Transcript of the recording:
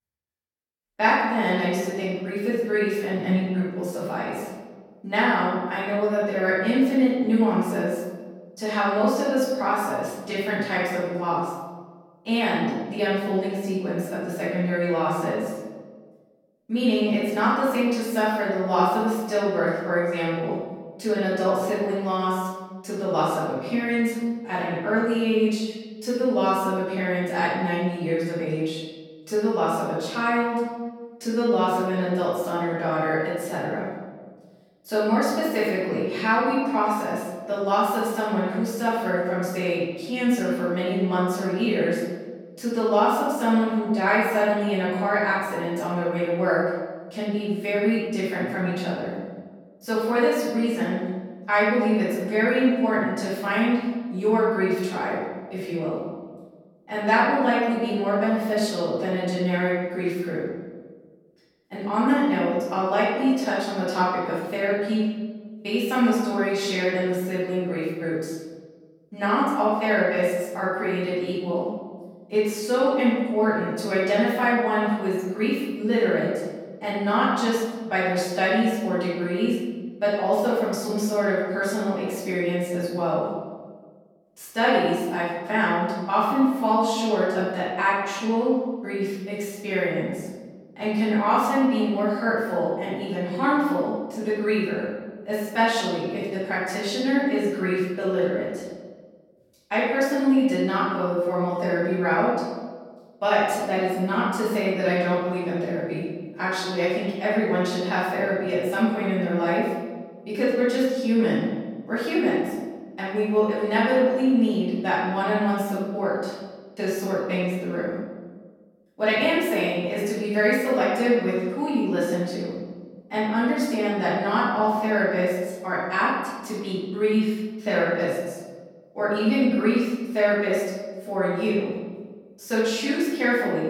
Back then, I used to think grief is grief and any group will suffice. Now, I know that there are infinite nuances to how most of us process different types of loss and the unfolding sequence of the secondary losses. Meaning, it's not the same to suffer the loss of a stillbirth, for example. To an adult sibling loss, to the loss of a parent at an early age, to the loss of a parent at 90 years of age, to the loss of a child, to the loss of an adult son or daughter, etc. So, more specifically, how we process the loss of someone who suffered from, say, cancer for many months or years, to the loss of someone who died suddenly in a car accident on their way to work, can be very different from each other. So, for this reason, I believe it's very important to find your grief tribe, if you will, and that will likely be more beneficial than a generic grief group. And on that note, I'll lightly touch on the topic of therapy based on the story shared in the sibling grief groups. Not all therapists are created equal. It's so important to identify one who is grief literate. And not just by their studies or degrees, but also from some sort of personal experience as well. Studies, I've found, often fall short of the actual grief experience and can often be more hurtful and even harmful to the griever, especially if the practitioner is grief illiterate. I personally did not go the formal therapy route, but that is not to say that I don't believe in therapy. Actually, I think everyone should have therapy at some point in their life because we're just human. We're humans, and we will inevitably need that one on one support to sort things through. What I am saying is to be very selective with who you listen to and understand that not all therapists are apt to be grief therapists or even grief therapists for you. So, choose carefully